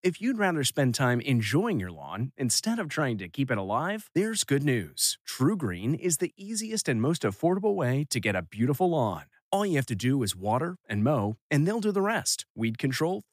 if you'd rather spend time enjoying your lawn instead of trying to keep it alive, there's good news. True Green is the easiest and most affordable way to get a beautiful lawn. All you have to do is water and mow, and they'll do the rest: weed control,